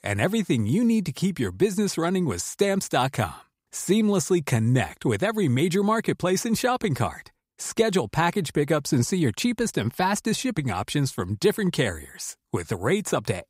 and everything you need to keep your business running with Stamps.com. Seamlessly connect with every major marketplace and shopping cart. Schedule package pickups and see your cheapest and fastest shipping options from different carriers. With rates up to